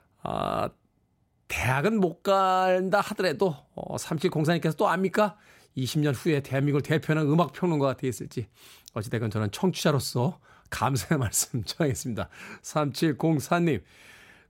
아 어, 대학은 못 간다 하더라도, 어, 370사님께서 또 압니까? 20년 후에 대한민국을 대표하는 음악평론가가 되어 있을지. 어찌되건 저는 청취자로서 감사의 말씀 전하겠습니다.